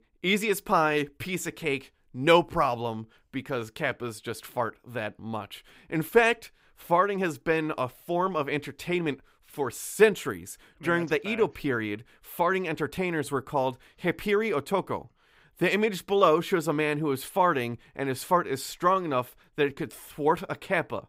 easy as pie, piece of cake, no problem, because kappas just fart that much. In fact, farting has been a form of entertainment for centuries. I mean, During the Edo bad. period, farting entertainers were called hepiri otoko. The image below shows a man who is farting, and his fart is strong enough that it could thwart a kappa